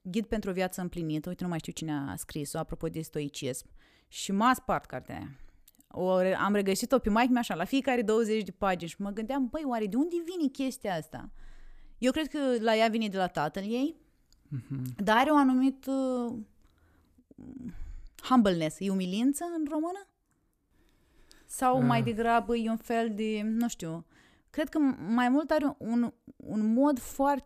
Ghid pentru o viață împlinită. Uite, nu mai știu cine a scris-o, apropo de stoicism Și m-a spart cartea aia. O, am regăsit-o pe mai așa, la fiecare 20 de pagini. și mă gândeam băi, oare de unde vine chestia asta? Eu cred că la ea vine de la tatăl ei, mm-hmm. dar are o anumit uh, humbleness, e umilință în română? Sau ah. mai degrabă e un fel de... Nu știu, cred că mai mult are un, un mod